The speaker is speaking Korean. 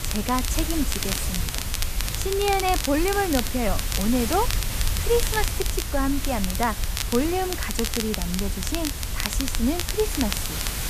제가 책임지겠습니다. 신이은의 볼륨을 높여요. 오늘도. 크리스마스 특집과 함께 합니다. 볼륨 가족들이 남겨주신 다시 쓰는 크리스마스